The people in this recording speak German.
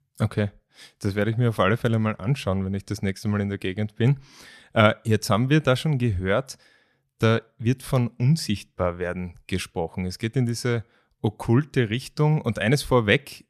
Okay, das werde ich mir auf alle Fälle mal anschauen, wenn ich das nächste Mal in der Gegend bin. Äh, jetzt haben wir da schon gehört, da wird von unsichtbar werden gesprochen. Es geht in diese okkulte Richtung und eines vorweg,